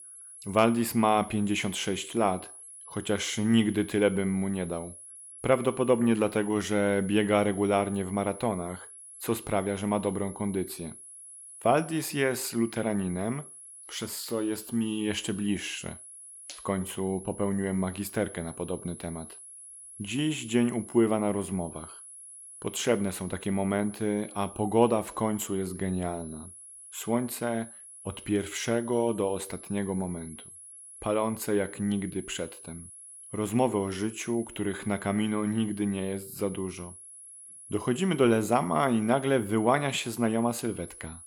Waldis ma 56 lat, chociaż nigdy tyle bym mu nie dał. Prawdopodobnie dlatego, że biega regularnie w maratonach, co sprawia, że ma dobrą kondycję. Waldis jest luteraninem, przez co jest mi jeszcze bliższe. W końcu popełniłem magisterkę na podobny temat. Dziś dzień upływa na rozmowach. Potrzebne są takie momenty, a pogoda w końcu jest genialna. Słońce od pierwszego do ostatniego momentu. Palące jak nigdy przedtem. Rozmowy o życiu, których na kamino nigdy nie jest za dużo. Dochodzimy do Lezama i nagle wyłania się znajoma sylwetka.